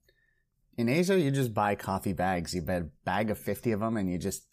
in Asia, you just buy coffee bags. You buy a bag of 50 of them and you just